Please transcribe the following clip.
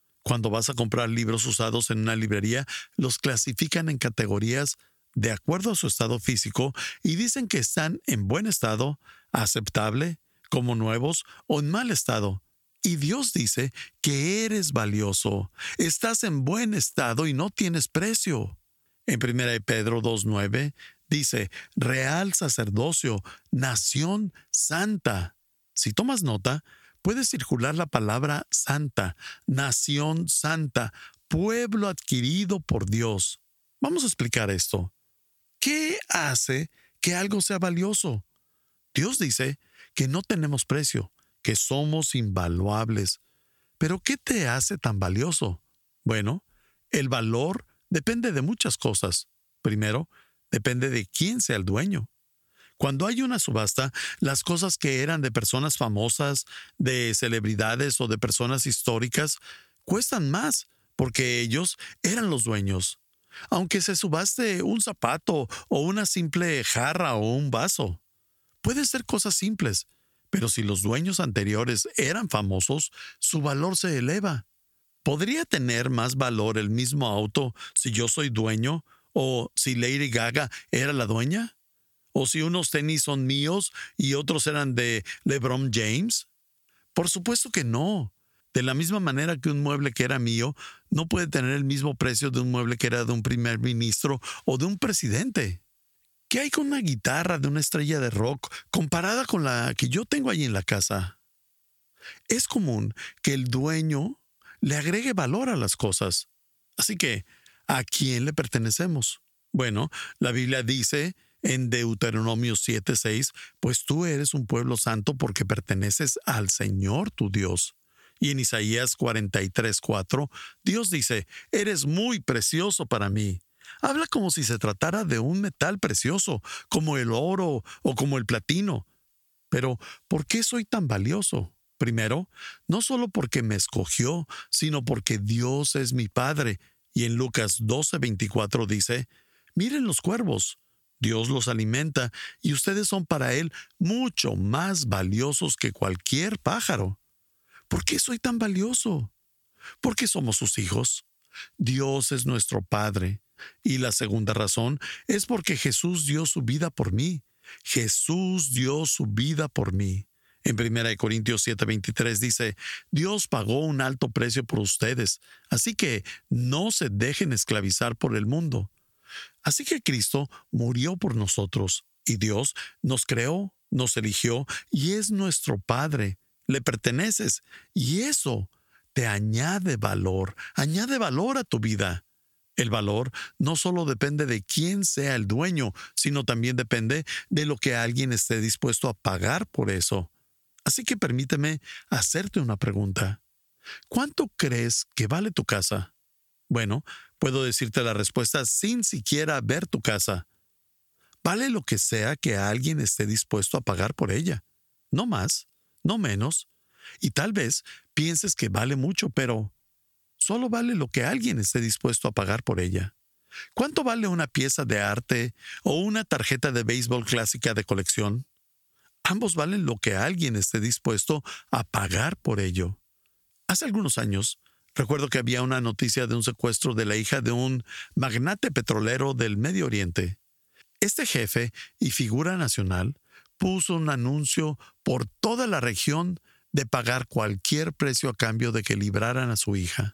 Cuando vas a comprar libros usados en una librería, los clasifican en categorías de acuerdo a su estado físico, y dicen que están en buen estado, aceptable, como nuevos, o en mal estado. Y Dios dice que eres valioso, estás en buen estado y no tienes precio. En 1 Pedro 2.9 dice, real sacerdocio, nación santa. Si tomas nota, puede circular la palabra santa, nación santa, pueblo adquirido por Dios. Vamos a explicar esto. ¿Qué hace que algo sea valioso? Dios dice que no tenemos precio, que somos invaluables. Pero ¿qué te hace tan valioso? Bueno, el valor depende de muchas cosas. Primero, depende de quién sea el dueño. Cuando hay una subasta, las cosas que eran de personas famosas, de celebridades o de personas históricas, cuestan más porque ellos eran los dueños aunque se subaste un zapato o una simple jarra o un vaso. Puede ser cosas simples, pero si los dueños anteriores eran famosos, su valor se eleva. ¿Podría tener más valor el mismo auto si yo soy dueño o si Lady Gaga era la dueña? ¿O si unos tenis son míos y otros eran de Lebron James? Por supuesto que no. De la misma manera que un mueble que era mío, no puede tener el mismo precio de un mueble que era de un primer ministro o de un presidente. ¿Qué hay con una guitarra de una estrella de rock comparada con la que yo tengo ahí en la casa? Es común que el dueño le agregue valor a las cosas. Así que, ¿a quién le pertenecemos? Bueno, la Biblia dice en Deuteronomio 7.6: Pues tú eres un pueblo santo porque perteneces al Señor tu Dios. Y en Isaías 43, 4. Dios dice, eres muy precioso para mí. Habla como si se tratara de un metal precioso, como el oro o como el platino. Pero, ¿por qué soy tan valioso? Primero, no solo porque me escogió, sino porque Dios es mi Padre. Y en Lucas 12:24 dice, miren los cuervos. Dios los alimenta y ustedes son para Él mucho más valiosos que cualquier pájaro. ¿Por qué soy tan valioso? ¿Por qué somos sus hijos? Dios es nuestro Padre. Y la segunda razón es porque Jesús dio su vida por mí. Jesús dio su vida por mí. En 1 Corintios 7:23 dice, Dios pagó un alto precio por ustedes, así que no se dejen esclavizar por el mundo. Así que Cristo murió por nosotros y Dios nos creó, nos eligió y es nuestro Padre. Le perteneces y eso. Te añade valor, añade valor a tu vida. El valor no solo depende de quién sea el dueño, sino también depende de lo que alguien esté dispuesto a pagar por eso. Así que permíteme hacerte una pregunta: ¿Cuánto crees que vale tu casa? Bueno, puedo decirte la respuesta sin siquiera ver tu casa. Vale lo que sea que alguien esté dispuesto a pagar por ella. No más, no menos. Y tal vez, pienses que vale mucho, pero solo vale lo que alguien esté dispuesto a pagar por ella. ¿Cuánto vale una pieza de arte o una tarjeta de béisbol clásica de colección? Ambos valen lo que alguien esté dispuesto a pagar por ello. Hace algunos años, recuerdo que había una noticia de un secuestro de la hija de un magnate petrolero del Medio Oriente. Este jefe y figura nacional puso un anuncio por toda la región de pagar cualquier precio a cambio de que libraran a su hija.